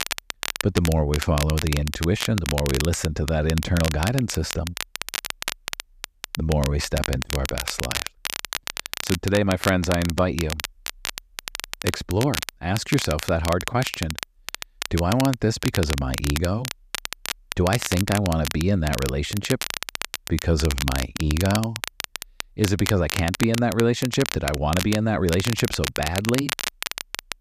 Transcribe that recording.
But the more we follow the intuition, the more we listen to that internal guidance system, the more we step into our best life. So today, my friends, I invite you. Explore. Ask yourself that hard question. Do I want this because of my ego? Do I think I want to be in that relationship because of my ego? Is it because I can't be in that relationship? Did I want to be in that relationship so badly?